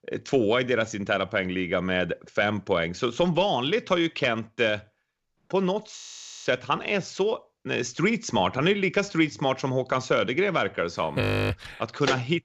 tvåa i deras interna poängliga med fem poäng. Så som vanligt har ju Kent på något sätt, han är så street smart. Han är lika street smart som Håkan Södergren verkar det som. Att kunna